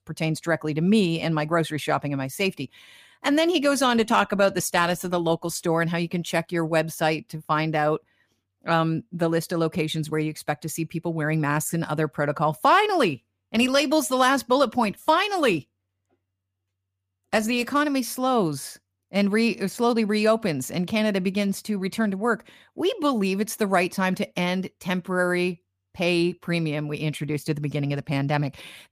pertains directly to me and my grocery shopping and my safety. And then he goes on to talk about the status of the local store and how you can check your website to find out um the list of locations where you expect to see people wearing masks and other protocol finally and he labels the last bullet point finally as the economy slows and re- slowly reopens and canada begins to return to work we believe it's the right time to end temporary pay premium we introduced at the beginning of the pandemic